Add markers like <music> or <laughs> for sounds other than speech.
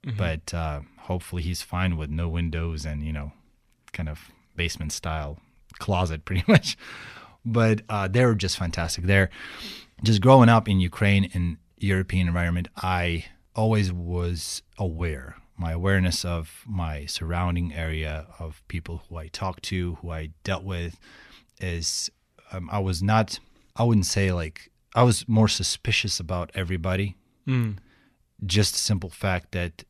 But uh, hopefully he's fine with no windows and you know kind of basement style closet, pretty much. <laughs> But uh, they are just fantastic. There, just growing up in Ukraine in European environment, I always was aware my awareness of my surrounding area of people who I talked to, who I dealt with, is um, I was not. I wouldn't say like I was more suspicious about everybody. Mm. Just the simple fact that